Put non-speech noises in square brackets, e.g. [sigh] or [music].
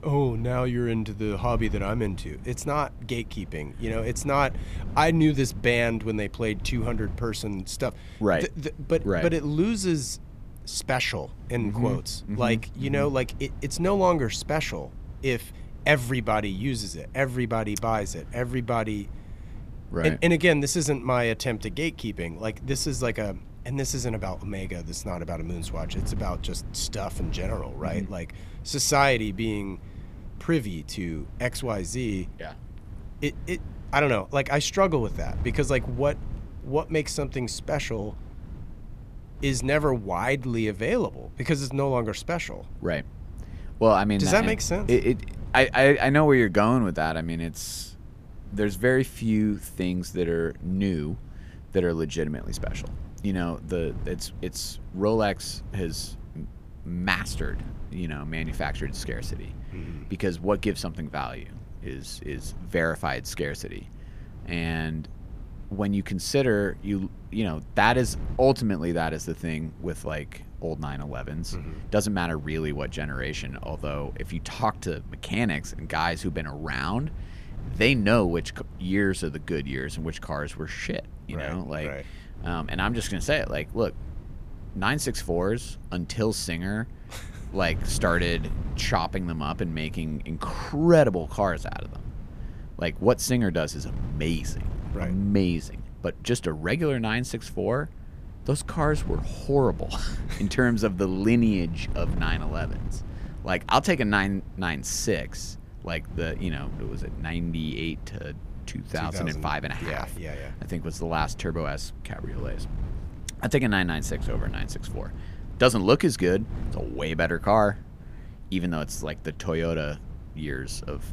oh now you're into the hobby that I'm into. It's not gatekeeping. You know, it's not. I knew this band when they played two hundred person stuff. Right, the, the, but right. but it loses. Special in mm-hmm. quotes, mm-hmm. like you mm-hmm. know, like it, it's no longer special if everybody uses it, everybody buys it, everybody. Right. And, and again, this isn't my attempt at gatekeeping. Like this is like a, and this isn't about Omega. This is not about a MoonSwatch. It's about just stuff in general, right? Mm-hmm. Like society being privy to X, Y, Z. Yeah. It. It. I don't know. Like I struggle with that because, like, what what makes something special? is never widely available because it's no longer special. Right. Well, I mean, Does that, that make it, sense? It, it I I know where you're going with that. I mean, it's there's very few things that are new that are legitimately special. You know, the it's it's Rolex has mastered, you know, manufactured scarcity. Mm-hmm. Because what gives something value is is verified scarcity. And when you consider you you know, that is ultimately that is the thing with like old 911s mm-hmm. doesn't matter really what generation although if you talk to mechanics and guys who've been around they know which years are the good years and which cars were shit you right, know like right. um, and i'm just gonna say it like look 964s until singer [laughs] like started chopping them up and making incredible cars out of them like what singer does is amazing right. amazing but just a regular 964 those cars were horrible [laughs] in terms of the lineage of 911s. Like, I'll take a 996, like the, you know, it was it, 98 to 2005 2000, and, and a half. Yeah, yeah, yeah. I think was the last Turbo S Cabriolets. I'll take a 996 over a 964. Doesn't look as good. It's a way better car, even though it's like the Toyota years of